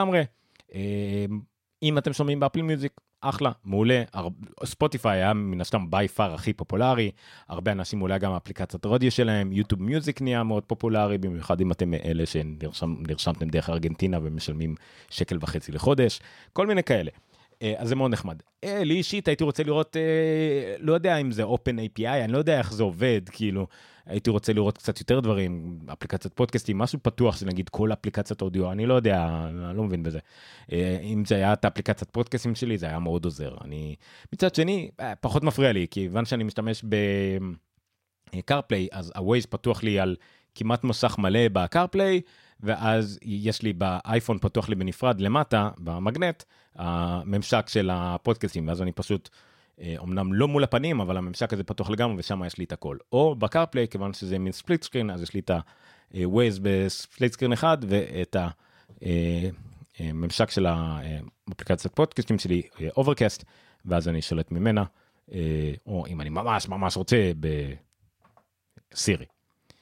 אם אתם שומעים באפל מיוזיק אחלה מעולה ספוטיפיי מן השלם ביי פאר הכי פופולרי הרבה אנשים אולי גם אפליקציית רודיו שלהם יוטיוב מיוזיק נהיה מאוד פופולרי במיוחד אם אתם אלה שנרשמתם שנרשמת, דרך ארגנטינה ומשלמים שקל וחצי לחודש כל מיני כאלה. Uh, אז זה מאוד נחמד. לי uh, אישית הייתי רוצה לראות, uh, לא יודע אם זה open API אני לא יודע איך זה עובד כאילו הייתי רוצה לראות קצת יותר דברים אפליקציית פודקאסטים משהו פתוח שנגיד כל אפליקציית אודיו אני לא יודע אני לא מבין בזה. Uh, אם זה היה את האפליקציית פודקאסטים שלי זה היה מאוד עוזר אני מצד שני uh, פחות מפריע לי כיוון שאני משתמש ב carplay אז הווייז פתוח לי על. כמעט מוסך מלא בקרפליי ואז יש לי באייפון פתוח לי בנפרד למטה במגנט הממשק של הפודקאסטים, ואז אני פשוט. אמנם לא מול הפנים אבל הממשק הזה פתוח לגמרי ושם יש לי את הכל או בקרפליי כיוון שזה מן ספליטסקרין אז יש לי את ה-Waze בספליטסקרין אחד ואת הממשק של האפליקציות פודקאסטים שלי אוברקאסט ואז אני שולט ממנה או אם אני ממש ממש רוצה בסירי.